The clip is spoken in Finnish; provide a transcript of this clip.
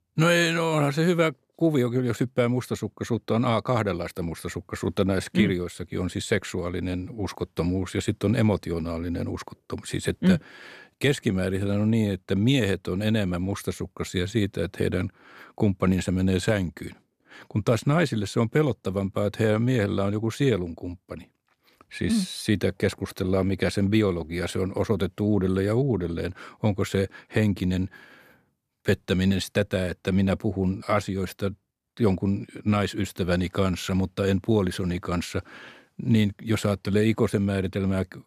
No ei, no se hyvä kuvio kyllä, jos hyppää mustasukkaisuutta. On a kahdenlaista mustasukkaisuutta näissä mm. kirjoissakin. On siis seksuaalinen uskottomuus ja sitten on emotionaalinen uskottomuus. Siis että mm. keskimäärin on niin, että miehet on enemmän mustasukkaisia siitä, että heidän kumppaninsa menee sänkyyn. Kun taas naisille se on pelottavampaa, että heidän miehellä on joku sielun kumppani. Siis mm. siitä keskustellaan, mikä sen biologia, se on osoitettu uudelleen ja uudelleen. Onko se henkinen vettäminen tätä, että minä puhun asioista jonkun naisystäväni kanssa, mutta en puolisoni kanssa. Niin jos ajattelee ikosen määritelmää,